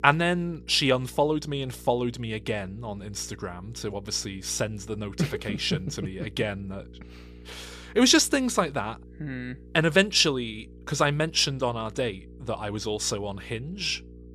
And then she unfollowed me and followed me again on Instagram to obviously send the notification to me again. That it was just things like that, hmm. and eventually, because I mentioned on our date that I was also on Hinge.